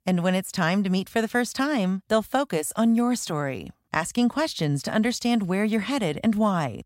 And when it's time to meet for the first time, they'll focus on your story, asking questions to understand where you're headed and why.